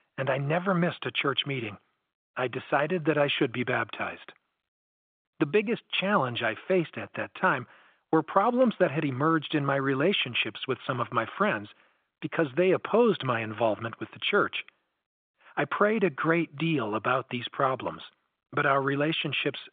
and I never missed a church meeting. I decided that I should be baptized. The biggest challenge I faced at that time were problems that had emerged in my relationships with some of my friends. Because they opposed my involvement with the church. I prayed a great deal about these problems, but our relationships